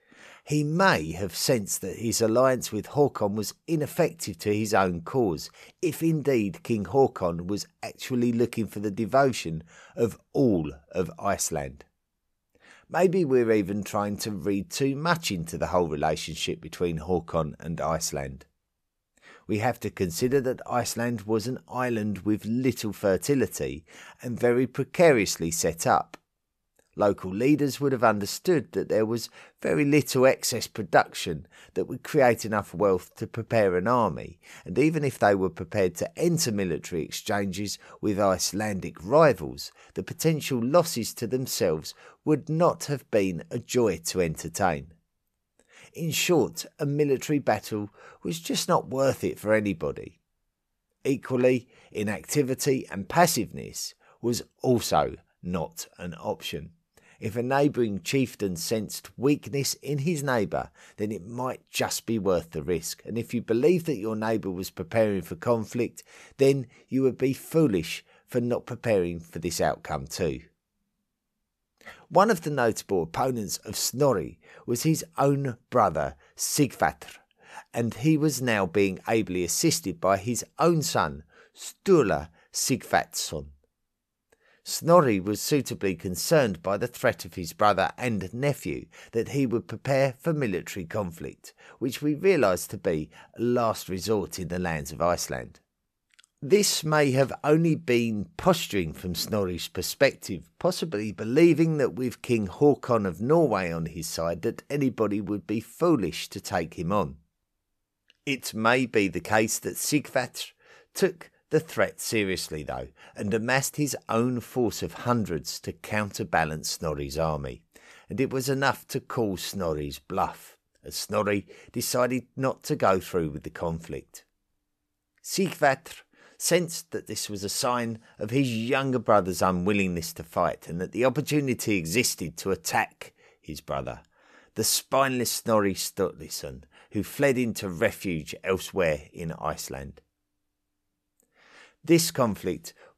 He may have sensed that his alliance with Horkon was ineffective to his own cause, if indeed King Horkon was actually looking for the devotion of all of Iceland maybe we're even trying to read too much into the whole relationship between hawkon and iceland we have to consider that iceland was an island with little fertility and very precariously set up Local leaders would have understood that there was very little excess production that would create enough wealth to prepare an army, and even if they were prepared to enter military exchanges with Icelandic rivals, the potential losses to themselves would not have been a joy to entertain. In short, a military battle was just not worth it for anybody. Equally, inactivity and passiveness was also not an option. If a neighboring chieftain sensed weakness in his neighbor, then it might just be worth the risk. And if you believed that your neighbor was preparing for conflict, then you would be foolish for not preparing for this outcome too. One of the notable opponents of Snorri was his own brother Sigvatr, and he was now being ably assisted by his own son Sturla Sigvatsson snorri was suitably concerned by the threat of his brother and nephew that he would prepare for military conflict which we realize to be a last resort in the lands of iceland. this may have only been posturing from snorri's perspective possibly believing that with king horkon of norway on his side that anybody would be foolish to take him on it may be the case that sigvatr took. The threat seriously though and amassed his own force of hundreds to counterbalance Snorri's army and it was enough to call Snorri's bluff as Snorri decided not to go through with the conflict. Sigvatr sensed that this was a sign of his younger brother's unwillingness to fight and that the opportunity existed to attack his brother, the spineless Snorri Stutlisson who fled into refuge elsewhere in Iceland. This conflict